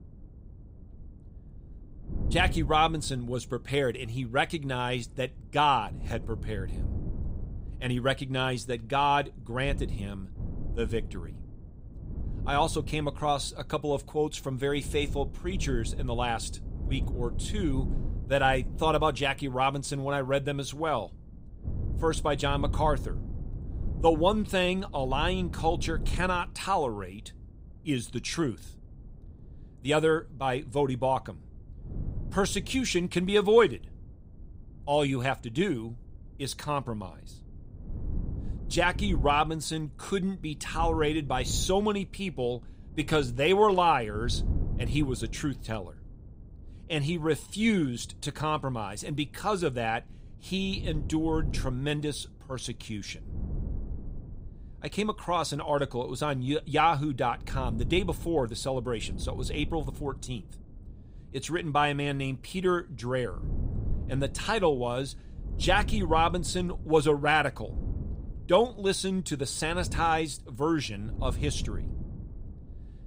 Jackie Robinson was prepared, and he recognized that God had prepared him and he recognized that god granted him the victory. i also came across a couple of quotes from very faithful preachers in the last week or two that i thought about jackie robinson when i read them as well. first by john macarthur the one thing a lying culture cannot tolerate is the truth the other by vodibocam persecution can be avoided all you have to do is compromise. Jackie Robinson couldn't be tolerated by so many people because they were liars and he was a truth teller. And he refused to compromise. And because of that, he endured tremendous persecution. I came across an article. It was on yahoo.com the day before the celebration. So it was April the 14th. It's written by a man named Peter Dreher. And the title was Jackie Robinson was a radical. Don't listen to the sanitized version of history.